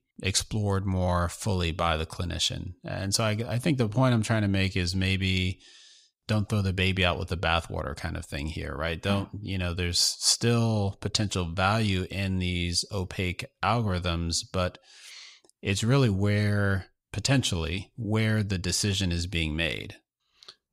explored more fully by the clinician. And so, I, I think the point I'm trying to make is maybe don't throw the baby out with the bathwater kind of thing here, right? Don't, yeah. you know, there's still potential value in these opaque algorithms, but it's really where potentially where the decision is being made.